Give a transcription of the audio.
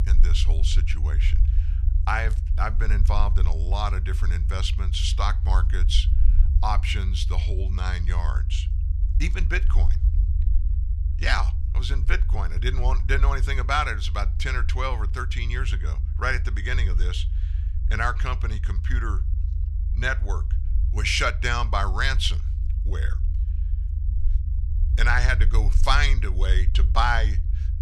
in this whole situation? I've I've been involved in a lot of different investments, stock markets, options, the whole nine yards. Even Bitcoin. Yeah, I was in Bitcoin. I didn't want didn't know anything about it. It was about 10 or 12 or 13 years ago, right at the beginning of this. And our company computer network was shut down by ransomware, and I had to go find a way to buy